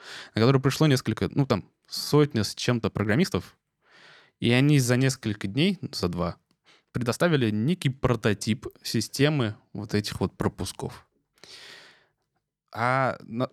на который пришло несколько, ну там сотни с чем-то программистов. И они за несколько дней, за два, предоставили некий прототип системы вот этих вот пропусков а